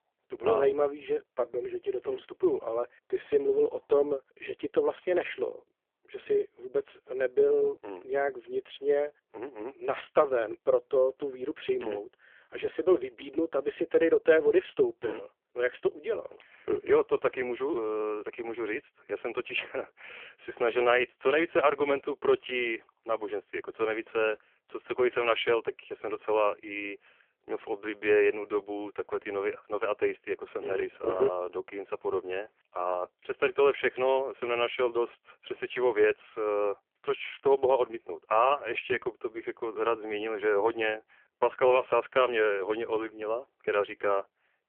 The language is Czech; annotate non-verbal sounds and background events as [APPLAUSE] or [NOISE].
To bylo a... zajímavé, že, pardon, že ti do toho hmm. vstupuju, ale ty jsi mluvil o tom, že ti to vlastně nešlo. Že jsi vůbec nebyl hmm. nějak vnitřně hmm. nastaven proto tu víru přijmout hmm. a že si byl vybídnut, aby si tedy do té vody vstoupil. Hmm. No jak jsi to udělal? Jo, to taky můžu, taky můžu říct. Já jsem totiž [LAUGHS] si snažil najít co nejvíce argumentů proti náboženství. Jako co nejvíce, co, cokoliv jsem našel, tak já jsem docela i... Měl v oblíbě jednu dobu takové ty nové, nové ateisty, jako jsem Harris mm-hmm. a Dawkins a podobně. A přes tady tohle všechno jsem nenašel dost přesvědčivou věc, proč toho Boha odmítnout. A ještě jako to bych jako rád změnil, že hodně Paskalová sázka mě hodně olivnila která říká,